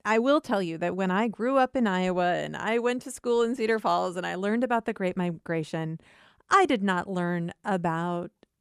I will tell you that when I grew up in Iowa and I went to school in Cedar Falls and I learned about the Great Migration, I did not learn about